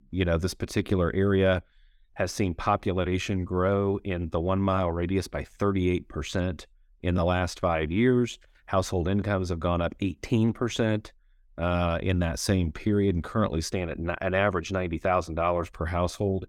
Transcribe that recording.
you know, this particular area has seen population grow in the one mile radius by 38 percent in the last five years. Household incomes have gone up 18 percent. Uh, in that same period, and currently stand at an average ninety thousand dollars per household.